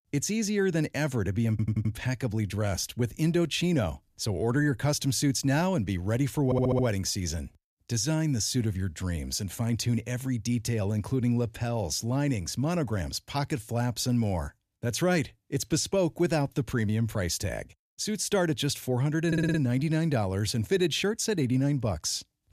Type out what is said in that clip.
It's easier than ever to be impeccably dressed with Indochino. So order your custom suits now and be ready for wedding season. Design the suit of your dreams and fine tune every detail, including lapels, linings, monograms, pocket flaps, and more. That's right, it's bespoke without the premium price tag. Suits start at just $499 and fitted shirts at $89. Bucks.